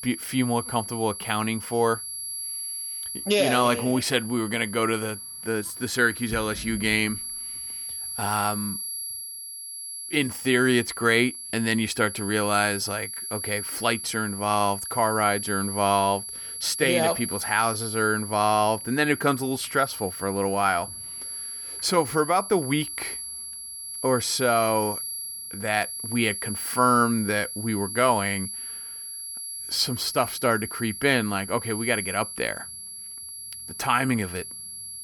be feel more comfortable accounting for. Yeah. you know, like when we said we were going to go to the. The, the Syracuse LSU game. Um, in theory, it's great. And then you start to realize, like, okay, flights are involved, car rides are involved, staying yeah. at people's houses are involved. And then it becomes a little stressful for a little while. So, for about the week or so that we had confirmed that we were going, some stuff started to creep in like, okay, we got to get up there. The timing of it.